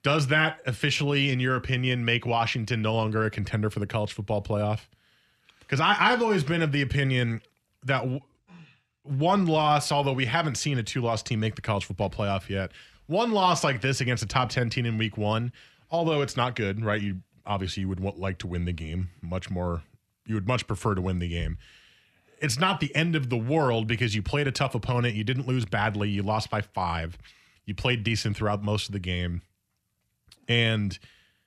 does that officially, in your opinion, make Washington no longer a contender for the college football playoff? Because I've always been of the opinion that w- one loss, although we haven't seen a two loss team make the college football playoff yet, one loss like this against a top ten team in Week One although it's not good right you obviously you would want, like to win the game much more you would much prefer to win the game it's not the end of the world because you played a tough opponent you didn't lose badly you lost by five you played decent throughout most of the game and